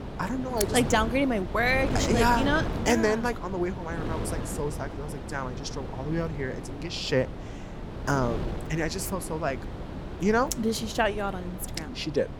don't know, I just like downgrading my work. And she uh, like, yeah, you know. Yeah. And then like on the way home, I remember I was like so sad because I was like, "Damn, I just drove all the way out here. I didn't get shit," um, and I just felt so like you know did she shout you out on instagram she did